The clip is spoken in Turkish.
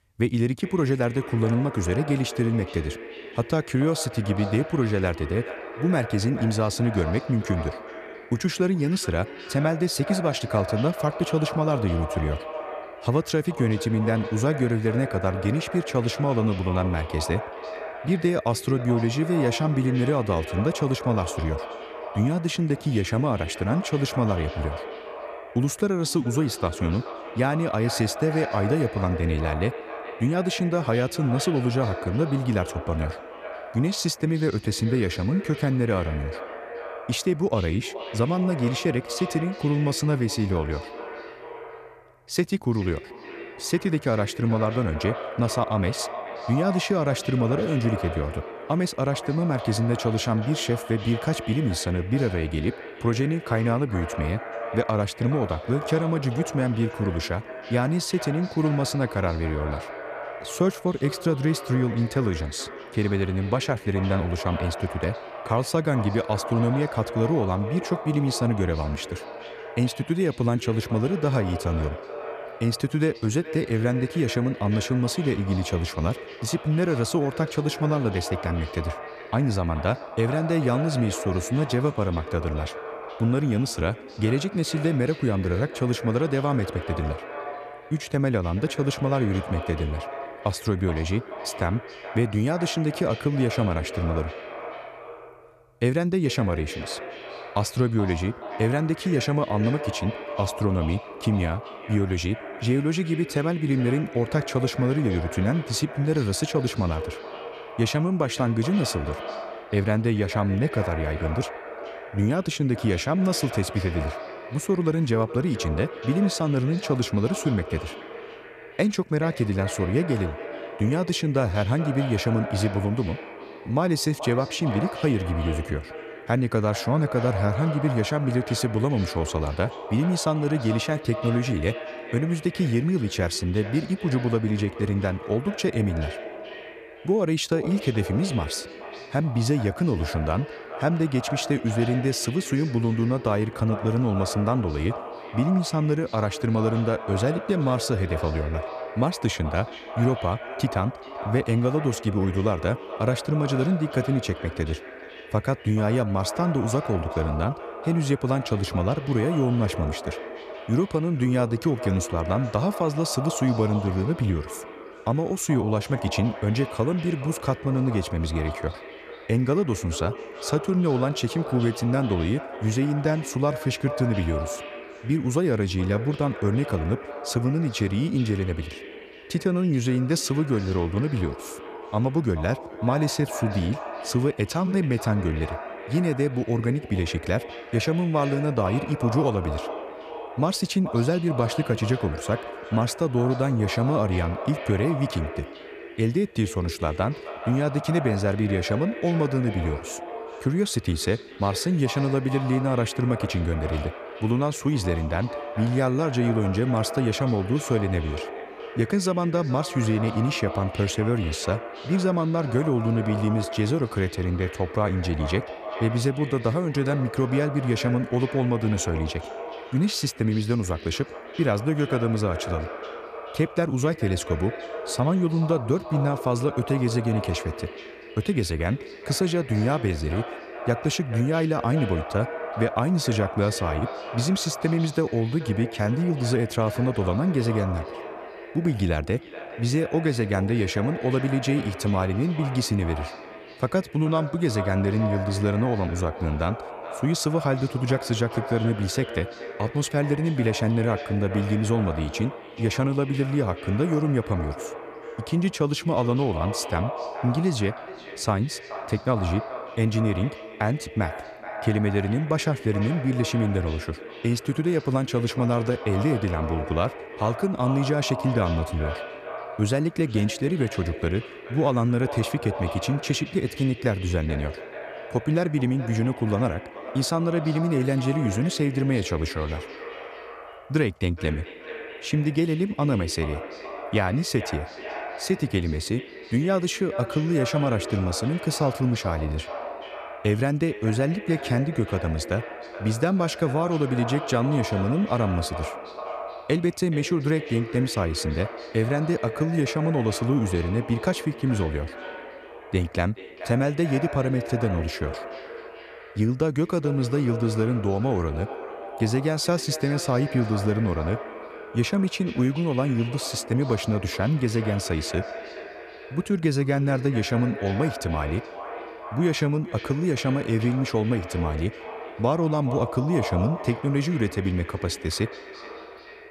ve ileriki projelerde kullanılmak üzere geliştirilmektedir. Hatta Curiosity gibi D projelerde de bu merkezin imzasını görmek mümkündür. Uçuşların yanı sıra temelde 8 başlık altında farklı çalışmalar da yürütülüyor. Hava trafik yönetiminden uzay görevlerine kadar geniş bir çalışma alanı bulunan merkezde bir de astrobiyoloji ve yaşam bilimleri adı altında çalışmalar sürüyor. Dünya dışındaki yaşamı araştıran çalışmalar yapılıyor. Uluslararası uzay istasyonu yani ISS'te ve Ay'da yapılan deneylerle dünya dışında hayatın nasıl olacağı hakkında bilgiler toplanıyor güneş sistemi ve ötesinde yaşamın kökenleri aranıyor. İşte bu arayış, zamanla gelişerek SETI'nin kurulmasına vesile oluyor. SETI kuruluyor. SETI'deki araştırmalardan önce NASA AMES, dünya dışı araştırmalara öncülük ediyordu. AMES araştırma merkezinde çalışan bir şef ve birkaç bilim insanı bir araya gelip, projenin kaynağını büyütmeye ve araştırma odaklı kar amacı gütmeyen bir kuruluşa, yani SETI'nin kurulmasına karar veriyorlar. Search for Extraterrestrial Intelligence kelimelerinin baş harflerinden oluşan enstitüde Carl Sagan gibi astronomiye katkıları olan birçok bilim insanı görev almıştır. Enstitüde yapılan çalışmaları daha iyi tanıyalım. Enstitüde özetle evrendeki yaşamın anlaşılmasıyla ilgili çalışmalar disiplinler arası ortak çalışmalarla desteklenmektedir. Aynı zamanda evrende yalnız mıyız sorusuna cevap aramaktadırlar. Bunların yanı sıra gelecek nesilde merak uyandırarak çalışmalara devam etmektedirler. Üç temel alanda çalışmalar yürütmektedirler. Astrobiyoloji, STEM, ve Dünya dışındaki akıl yaşam araştırmaları. Evrende yaşam arayışımız. Astrobiyoloji, evrendeki yaşamı anlamak için astronomi, kimya, biyoloji, jeoloji gibi temel bilimlerin ortak çalışmaları yürütülen disiplinler arası çalışmalardır. Yaşamın başlangıcı nasıldır? Evrende yaşam ne kadar yaygındır? Dünya dışındaki yaşam nasıl tespit edilir? Bu soruların cevapları içinde bilim insanlarının çalışmaları sürmektedir. En çok merak edilen soruya gelelim dünya dışında herhangi bir yaşamın izi bulundu mu? Maalesef cevap şimdilik hayır gibi gözüküyor. Her ne kadar şu ana kadar herhangi bir yaşam belirtisi bulamamış olsalar da, bilim insanları gelişen teknolojiyle önümüzdeki 20 yıl içerisinde bir ipucu bulabileceklerinden oldukça eminler. Bu arayışta ilk hedefimiz Mars. Hem bize yakın oluşundan, hem de geçmişte üzerinde sıvı suyun bulunduğuna dair kanıtların olmasından dolayı, bilim insanları araştırmalarında özellikle Mars'ı hedef alıyorlar. Mars dışında, Europa, Titan ve Engalodos gibi uydular da araştırmacıların dikkatini çekmektedir. Fakat dünyaya Mars'tan da uzak olduklarından henüz yapılan çalışmalar buraya yoğunlaşmamıştır. Europa'nın dünyadaki okyanuslardan daha fazla sıvı suyu barındırdığını biliyoruz. Ama o suya ulaşmak için önce kalın bir buz katmanını geçmemiz gerekiyor. Engalodos'un ise Satürn'e olan çekim kuvvetinden dolayı yüzeyinden sular fışkırttığını biliyoruz. Bir uzay aracıyla buradan örnek alınıp sıvının içeriği incelenebilir. Titanın yüzeyinde sıvı göller olduğunu biliyoruz. Ama bu göller maalesef su değil, sıvı etan ve metan gölleri. Yine de bu organik bileşikler yaşamın varlığına dair ipucu olabilir. Mars için özel bir başlık açacak olursak, Mars'ta doğrudan yaşamı arayan ilk görev Viking'ti. Elde ettiği sonuçlardan dünyadakine benzer bir yaşamın olmadığını biliyoruz. Curiosity ise Mars'ın yaşanılabilirliğini araştırmak için gönderildi. Bulunan su izlerinden milyarlarca yıl önce Mars'ta yaşam olduğu söylenebilir. Yakın zamanda Mars yüzeyine iniş yapan ise bir zamanlar göl olduğunu bildiğimiz Cezora kraterinde toprağı inceleyecek ve bize burada daha önceden mikrobiyal bir yaşamın olup olmadığını söyleyecek. Güneş sistemimizden uzaklaşıp biraz da gök adamıza açılalım. Kepler Uzay Teleskobu, Samanyolu'nda yolunda 4000'den fazla öte gezegeni keşfetti. Öte gezegen, kısaca dünya benzeri, yaklaşık dünya ile aynı boyutta ve aynı sıcaklığa sahip, bizim sistemimizde olduğu gibi kendi yıldızı etrafında dolanan gezegenlerdir. Bu bilgiler bize o gezegende yaşamın olabileceği ihtimalinin bilgisini verir. Fakat bulunan bu gezegenlerin yıldızlarına olan uzaklığından suyu sıvı halde tutacak sıcaklıklarını bilsek de atmosferlerinin bileşenleri hakkında bilgimiz olmadığı için yaşanılabilirliği hakkında yorum yapamıyoruz. İkinci çalışma alanı olan STEM, İngilizce Science, Technology, Engineering and Math kelimelerinin baş harflerinin birleşiminden oluşur. Enstitüde yapılan çalışmalarda elde edilen bulgular halkın anlayacağı şekilde anlatılıyor. Özellikle gençleri ve çocukları bu alanlara teşvik etmek için çeşitli etkinlikler düzenleniyor. Popüler bilimin gücünü kullanarak insanlara bilimin eğlenceli yüzünü sevdirmeye çalışıyorlar. Drake denklemi Şimdi gelelim ana meseleye, yani SETI'ye. SETI kelimesi, dünya dışı akıllı yaşam araştırmasının kısaltılmış halidir evrende özellikle kendi gök adamızda bizden başka var olabilecek canlı yaşamının aranmasıdır. Elbette meşhur direkt denklemi sayesinde evrende akıllı yaşamın olasılığı üzerine birkaç fikrimiz oluyor. Denklem temelde 7 parametreden oluşuyor. Yılda gök adamızda yıldızların doğma oranı, gezegensel sisteme sahip yıldızların oranı, yaşam için uygun olan yıldız sistemi başına düşen gezegen sayısı, bu tür gezegenlerde yaşamın olma ihtimali bu yaşamın akıllı yaşama evrilmiş olma ihtimali, var olan bu akıllı yaşamın teknoloji üretebilme kapasitesi,